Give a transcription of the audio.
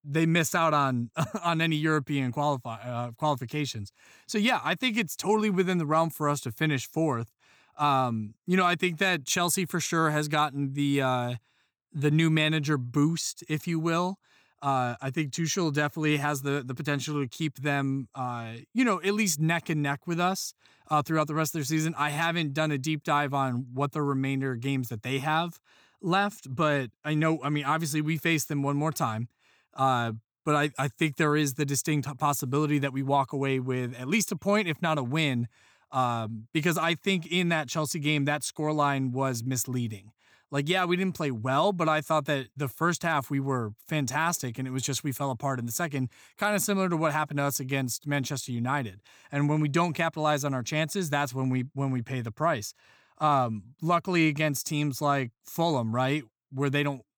They miss out on on any European qualify uh, qualifications, so yeah, I think it's totally within the realm for us to finish fourth. Um, you know, I think that Chelsea for sure has gotten the uh, the new manager boost, if you will. Uh, I think Tuchel definitely has the the potential to keep them, uh, you know, at least neck and neck with us uh, throughout the rest of their season. I haven't done a deep dive on what the remainder games that they have left, but I know, I mean, obviously we face them one more time. Uh, but I, I think there is the distinct possibility that we walk away with at least a point, if not a win, um, because I think in that Chelsea game, that scoreline was misleading. Like, yeah, we didn't play well, but I thought that the first half we were fantastic and it was just, we fell apart in the second, kind of similar to what happened to us against Manchester United. And when we don't capitalize on our chances, that's when we, when we pay the price. Um, luckily against teams like Fulham, right? Where they don't,